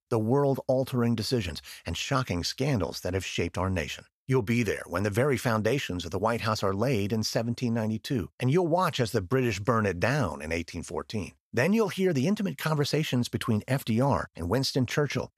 the world altering decisions, and shocking scandals that have shaped our nation. You'll be there when the very foundations of the White House are laid in 1792, and you'll watch as the British burn it down in 1814. Then you'll hear the intimate conversations between FDR and Winston Churchill